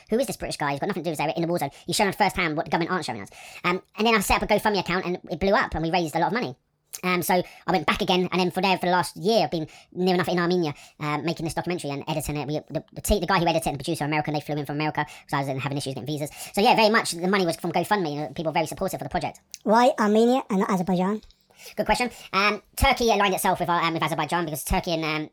"Who is this British guy? He's got nothing to do with area in the war zone. He's showing us firsthand what the government aren't showing us." Um, and then I set up a GoFundMe account, and it blew up, and we raised a lot of money. Um, so I went back again, and then for there for the last year, I've been near enough in Armenia, um, making this documentary and editing it. We, the, the, t- the guy who edited it and the producer American, they flew in from America because I was in having issues getting visas. So yeah, very much the money was from GoFundMe. You know, people were very supportive for the project. Why Armenia and not Azerbaijan? Good question. Um, Turkey aligned itself with our, um, with Azerbaijan because Turkey and, um,